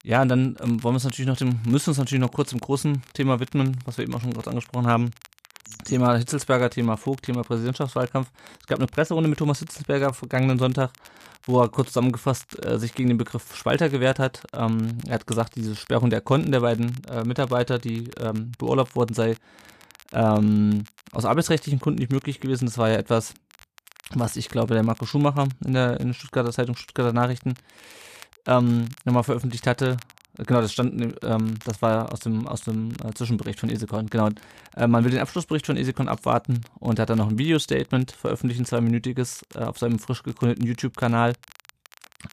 Ja, und dann ähm, wollen wir uns natürlich noch dem, müssen wir uns natürlich noch kurz dem großen Thema widmen, was wir eben auch schon gerade angesprochen haben. Thema Hitzelsberger, Thema Vogt, Thema Präsidentschaftswahlkampf. Es gab eine Presserunde mit Thomas Hitzelsberger vergangenen Sonntag, wo er kurz zusammengefasst äh, sich gegen den Begriff Spalter gewehrt hat. Ähm, er hat gesagt, diese Sperrung der Konten der beiden äh, Mitarbeiter, die ähm, beurlaubt worden sei, ähm, aus arbeitsrechtlichen Gründen nicht möglich gewesen. Das war ja etwas, was ich glaube, der Marco Schumacher in der, in der Stuttgarter Zeitung Stuttgarter Nachrichten. Ähm, nochmal veröffentlicht hatte, genau, das stand, ähm, das war aus dem aus dem äh, Zwischenbericht von ESECON, genau, äh, man will den Abschlussbericht von ESECON abwarten und hat dann noch ein Videostatement veröffentlicht, ein zweiminütiges, äh, auf seinem frisch gegründeten YouTube-Kanal.